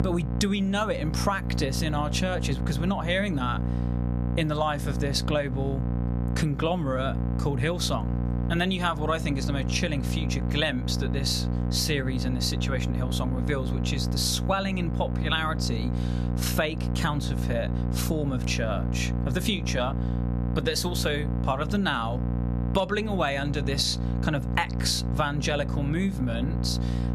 but we, do we know it in practice in our churches? Because we're not hearing that in the life of this global conglomerate called Hillsong. And then you have what I think is the most chilling future glimpse that this series and this situation at Hillsong reveals, which is the swelling in popularity, fake counterfeit form of church of the future, but that's also part of the now, bubbling away under this kind of ex evangelical movement.